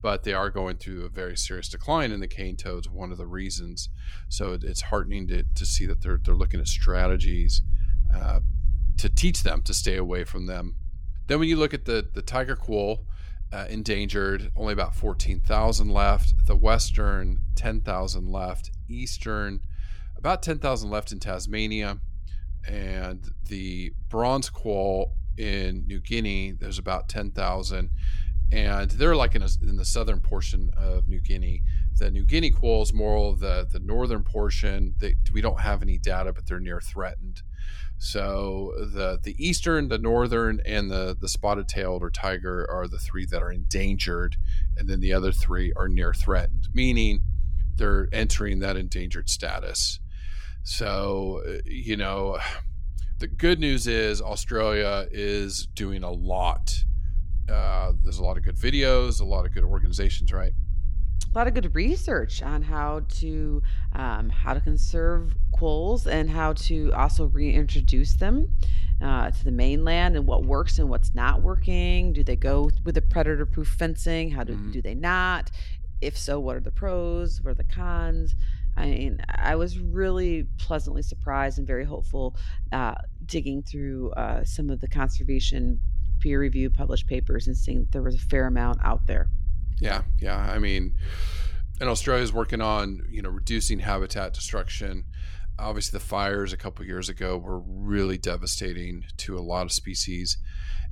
but they are going through a very serious decline in the cane toads one of the reasons so it, it's heartening to, to see that they're they're looking at strategies uh, to teach them to stay away from them then when you look at the the tiger quoll uh, endangered only about 14,000 left the western 10,000 left eastern about 10,000 left in Tasmania and the bronze quoll in New Guinea there's about 10,000 and they're like in the in the southern portion of New Guinea the new guinea quoll's more the the northern portion they, we don't have any data but they're near threatened so the the eastern the northern and the the spotted tailed or tiger are the three that are endangered and then the other three are near threatened meaning they're entering that endangered status so you know the good news is Australia is doing a lot. Uh, there's a lot of good videos, a lot of good organizations, right? A lot of good research on how to um, how to conserve quolls and how to also reintroduce them uh, to the mainland and what works and what's not working. Do they go with the predator-proof fencing? How do mm-hmm. do they not? If so, what are the pros? What are the cons? I mean, I was really pleasantly surprised and very hopeful uh, digging through uh, some of the conservation peer review published papers and seeing that there was a fair amount out there. Yeah, yeah. I mean, and Australia is working on, you know, reducing habitat destruction. Obviously, the fires a couple of years ago were really devastating to a lot of species.